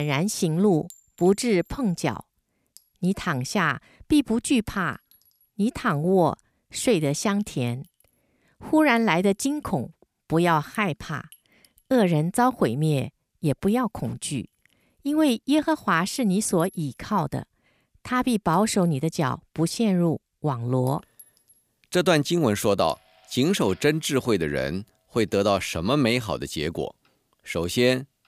然行路，不致碰脚；你躺下必不惧怕，你躺卧睡得香甜。忽然来的惊恐，不要害怕；恶人遭毁灭，也不要恐惧，因为耶和华是你所倚靠的，他必保守你的脚不陷入网罗。这段经文说到，谨守真智慧的人会得到什么美好的结果？首先